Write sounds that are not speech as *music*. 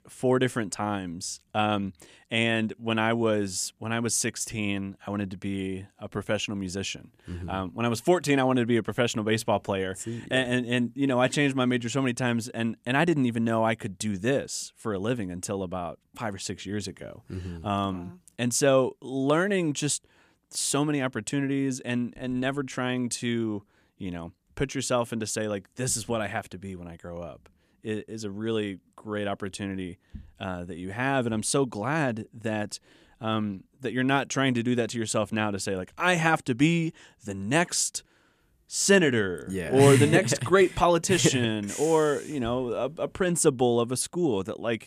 four different times um, and when i was when i was 16 i wanted to be a professional musician mm-hmm. um, when i was 14 i wanted to be a professional baseball player See, yeah. and, and and you know i changed my major so many times and and i didn't even know i could do this for a living until about five or six years ago mm-hmm. um, yeah. and so learning just so many opportunities and and never trying to you know put yourself into say like this is what i have to be when i grow up it is a really great opportunity uh, that you have and i'm so glad that um, that you're not trying to do that to yourself now to say like i have to be the next senator yeah. or the next *laughs* great politician or you know a, a principal of a school that like